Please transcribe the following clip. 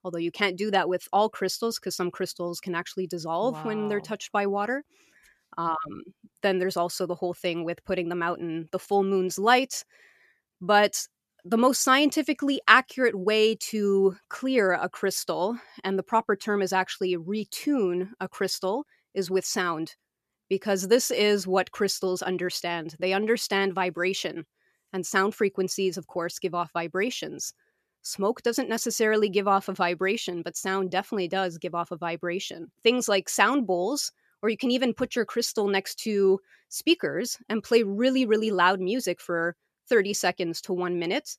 although you can't do that with all crystals because some crystals can actually dissolve wow. when they're touched by water. Um, then there's also the whole thing with putting them out in the full moon's light. But the most scientifically accurate way to clear a crystal, and the proper term is actually retune a crystal, is with sound, because this is what crystals understand. They understand vibration, and sound frequencies, of course, give off vibrations. Smoke doesn't necessarily give off a vibration, but sound definitely does give off a vibration. Things like sound bowls. Or you can even put your crystal next to speakers and play really, really loud music for 30 seconds to one minute.